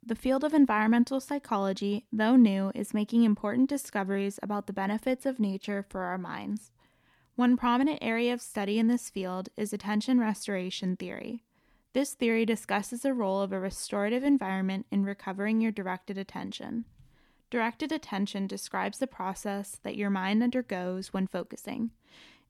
The field of environmental psychology, though new, is making important discoveries about the benefits of nature for our minds. One prominent area of study in this field is attention restoration theory. This theory discusses the role of a restorative environment in recovering your directed attention. Directed attention describes the process that your mind undergoes when focusing.